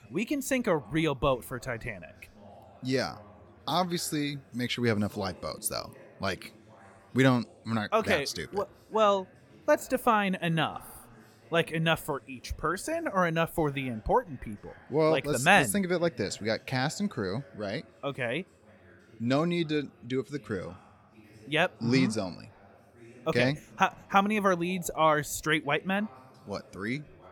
we can sink a real boat for Titanic. Yeah. Obviously, make sure we have enough lifeboats, though. Like, we don't... We're not okay. that stupid. W- well, let's define enough. Like enough for each person or enough for the important people? Well, like let's, the men. let's think of it like this we got cast and crew, right? Okay. No need to do it for the crew. Yep. Leads mm-hmm. only. Okay. okay. How, how many of our leads are straight white men? What, three?